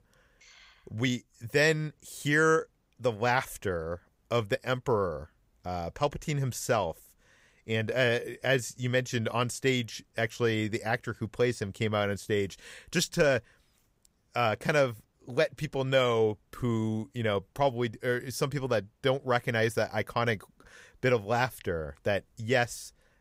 We then hear the laughter of the Emperor, uh, Palpatine himself. And uh, as you mentioned on stage, actually, the actor who plays him came out on stage just to uh, kind of let people know who you know probably or some people that don't recognize that iconic bit of laughter that yes